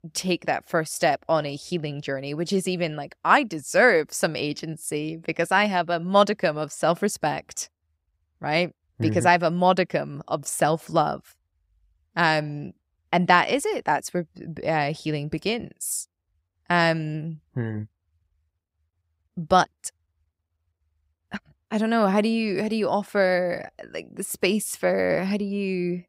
take that first step on a healing journey which is even like I deserve some agency because I have a modicum of self-respect right mm-hmm. because I have a modicum of self-love um and that is it that's where uh, healing begins um mm. but i don't know how do you how do you offer like the space for how do you